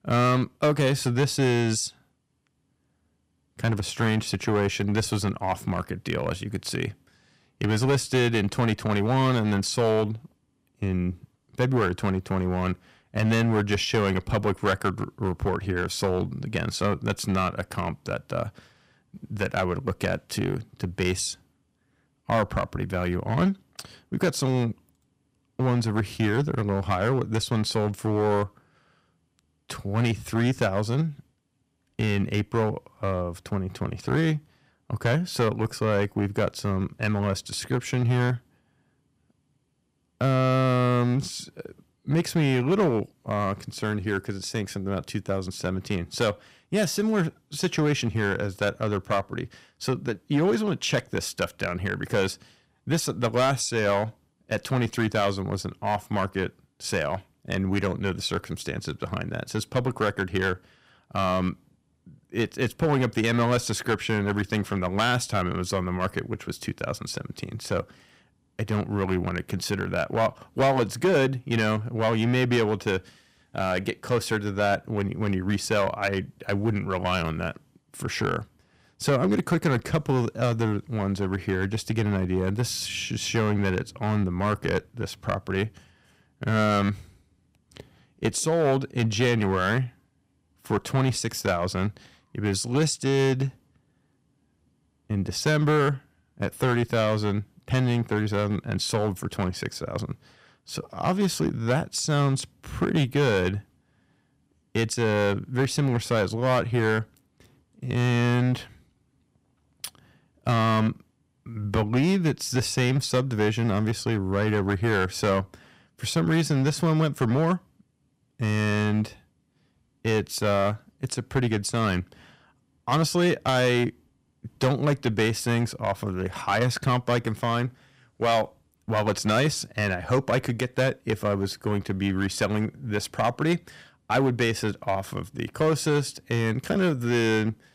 um, okay, so this is kind of a strange situation. This was an off-market deal, as you could see. It was listed in 2021 and then sold in February 2021. And then we're just showing a public record r- report here sold again. So that's not a comp that uh, that I would look at to to base our property value on. We've got some ones over here that are a little higher. What this one sold for 23,000 in April of 2023. Okay. So it looks like we've got some MLS description here. Um makes me a little uh concerned here cuz it's saying something about 2017. So, yeah, similar situation here as that other property. So that you always want to check this stuff down here because this the last sale at 23,000 was an off-market sale. And we don't know the circumstances behind that. It Says public record here, um, it's it's pulling up the MLS description and everything from the last time it was on the market, which was two thousand seventeen. So, I don't really want to consider that. While while it's good, you know, while you may be able to uh, get closer to that when when you resell, I I wouldn't rely on that for sure. So I'm going to click on a couple of other ones over here just to get an idea. This is showing that it's on the market. This property. Um, it sold in January for twenty six thousand. It was listed in December at thirty thousand, pending thirty seven, and sold for twenty six thousand. So obviously, that sounds pretty good. It's a very similar size lot here, and um, believe it's the same subdivision. Obviously, right over here. So for some reason, this one went for more and it's, uh, it's a pretty good sign honestly i don't like to base things off of the highest comp i can find well while, while it's nice and i hope i could get that if i was going to be reselling this property i would base it off of the closest and kind of the